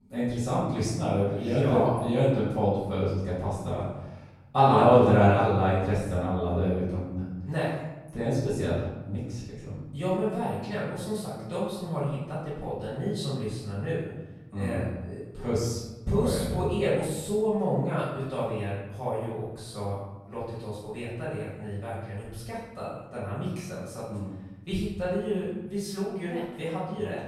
är intressant lyssnar vi gör, ja. inte, vi gör inte en podd för som ska passa alla, alla. åldrar, alla intressen, alla det, utan nej det är en speciell mix liksom. ja men verkligen och som sagt de som har hittat i podden ni som lyssnar nu Mm. Puss, Puss på, er. på er. Och så många utav er har ju också låtit oss få veta det att ni verkligen uppskattar den här mixen. Så att mm. vi hittade ju, vi slog ju rätt, vi hade ju